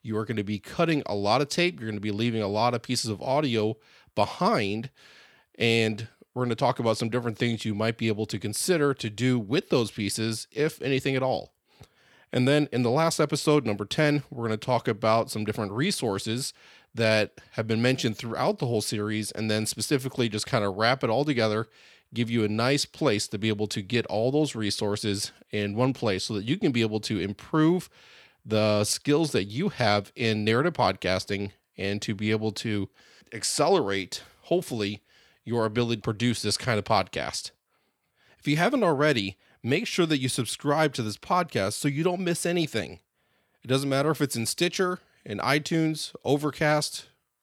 you are gonna be cutting a lot of tape, you're gonna be leaving a lot of pieces of audio behind, and we're gonna talk about some different things you might be able to consider to do with those pieces, if anything at all. And then in the last episode, number 10, we're gonna talk about some different resources that have been mentioned throughout the whole series, and then specifically just kind of wrap it all together. Give you a nice place to be able to get all those resources in one place so that you can be able to improve the skills that you have in narrative podcasting and to be able to accelerate, hopefully, your ability to produce this kind of podcast. If you haven't already, make sure that you subscribe to this podcast so you don't miss anything. It doesn't matter if it's in Stitcher, in iTunes, Overcast,